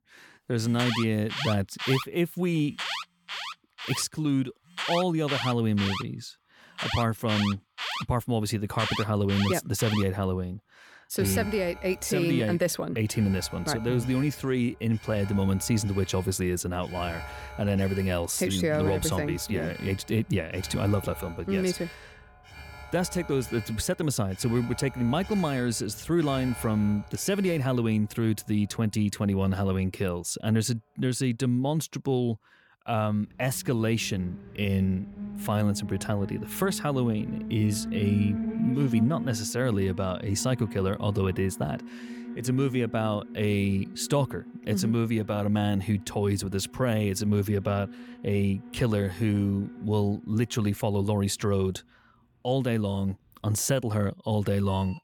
There's an idea that if if we exclude all the other Halloween movies, apart from Apart from obviously the Carpenter Halloween, that's yep. the seventy eight Halloween, so 78, 18, 78, and this one. 18 and this one. Right. So those are the only three in play at the moment. Season the Witch obviously is an outlier, and then everything else, the Rob everything. Zombie's, yeah, yeah, H two. Yeah, I love that film, but yes, mm, me too. let's take those, let's set them aside. So we're, we're taking Michael Myers through line from the seventy eight Halloween through to the twenty twenty one Halloween Kills, and there's a there's a demonstrable um, escalation in. Violence and brutality. The first Halloween is a movie not necessarily about a psycho killer, although it is that. It's a movie about a stalker. It's mm-hmm. a movie about a man who toys with his prey. It's a movie about a killer who will literally follow Laurie Strode all day long, unsettle her all day long,